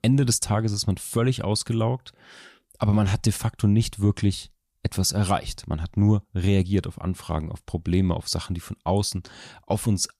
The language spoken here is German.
Ende des Tages ist man völlig ausgelaugt, aber man hat de facto nicht wirklich etwas erreicht. Man hat nur reagiert auf Anfragen, auf Probleme, auf Sachen, die von außen auf uns